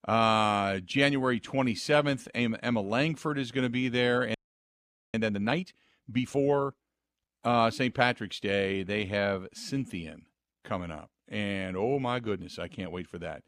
uh, january 27th. emma langford is going to be there. and then the night before, uh, st patrick's day they have cynthian coming up and oh my goodness i can't wait for that